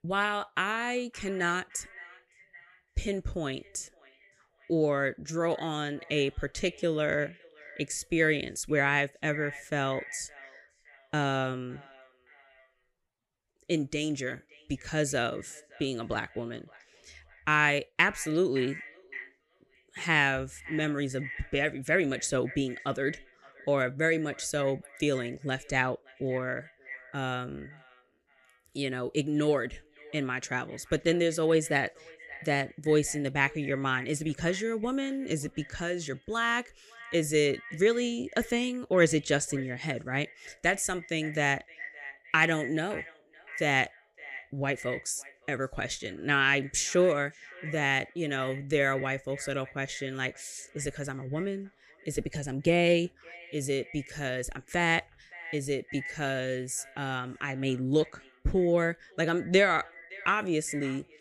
while I cannot pinpoint or draw on a particular experience where I've ever felt um, in danger because of being a black woman, I absolutely have memories of very, very much so being othered or very much so feeling left out or, um, you know, ignored in my travels but then there's always that that voice in the back of your mind is it because you're a woman is it because you're black is it really a thing or is it just in your head right that's something that i don't know that white folks ever question now i'm sure that you know there are white folks that will question like is it because i'm a woman is it because i'm gay is it because i'm fat is it because um i may look poor like i'm there are Obviously,